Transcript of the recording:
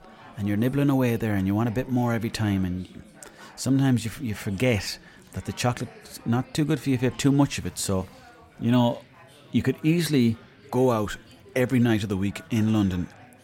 and you're nibbling away there and you want a bit more every time and sometimes you you forget that the chocolate's not too good for you if you have too much of it so you know you could easily Go out every night of the week in London